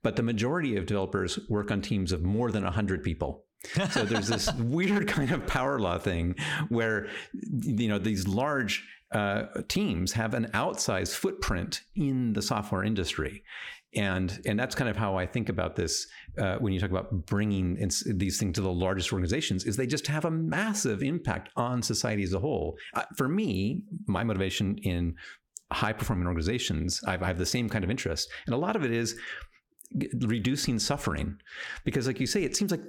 But the majority of developers work on teams of more than a hundred people, so there's this weird kind of power law thing where you know these large uh, teams have an outsized footprint in the software industry, and and that's kind of how I think about this uh, when you talk about bringing these things to the largest organizations. Is they just have a massive impact on society as a whole? Uh, for me, my motivation in high performing organizations, I have the same kind of interest, and a lot of it is. Reducing suffering, because like you say, it seems like,